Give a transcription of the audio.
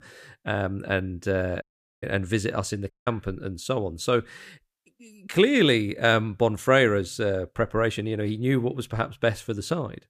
um, and uh, and visit us in the camp and, and so on. So. Clearly, um, bonfreira's uh, preparation—you know—he knew what was perhaps best for the side.